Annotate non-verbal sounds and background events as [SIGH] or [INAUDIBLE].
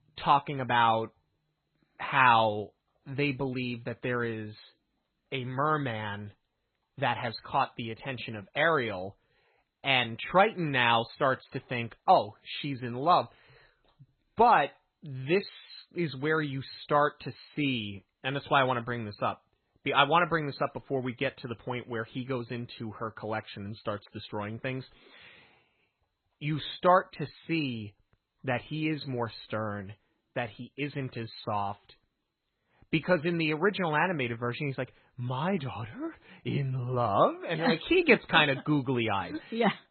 talking about how they believe that there is a merman that has caught the attention of Ariel, and Triton now starts to think, oh, she's in love. But this is where you start to see, and that's why I want to bring this up. I want to bring this up before we get to the point where he goes into her collection and starts destroying things. You start to see that he is more stern, that he isn't as soft. Because in the original animated version, he's like, my daughter in love? And like he gets kind of googly eyed. [LAUGHS] yeah.